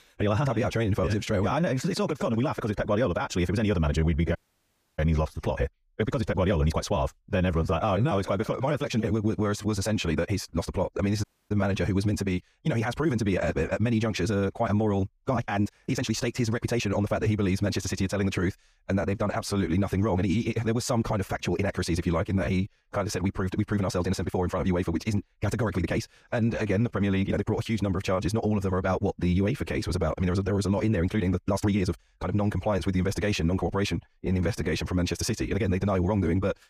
and you're like, Haha, I'll oh, yeah. i would be out training for in Australia. Yeah, I know. It's, it's all good fun, and we laugh because it's Pep Guardiola. But actually, if it was any other manager, we'd be going, "He's lost the plot here." But because it's Pep Guardiola and he's quite suave, then everyone's like, "Oh, no, oh, it's quite a good uh, fun." Uh, my reflection, yeah. was, was essentially that he's lost the plot. I mean, this is a manager who was meant to be. You know he has proven to be at many junctures a quite a moral guy, and he essentially staked his reputation on the fact that he believes Manchester City are telling the truth and that they've done absolutely nothing wrong. And he, he, it, there was some kind of factual inaccuracies, if you like, in that he kind of said we proved we've proven ourselves innocent before in front of UEFA, which isn't categorically the case and again the premier league you know they've brought a huge number of charges not all of them are about what the uefa case was about i mean there was a, there was a lot in there including the last 3 years of kind of non compliance with the investigation non cooperation in the investigation from manchester city and again they deny all wrongdoing but